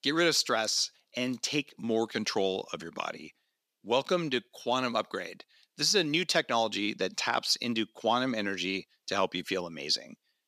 get rid of stress, and take more control of your body? Welcome to Quantum Upgrade. This is a new technology that taps into quantum energy to help you feel amazing.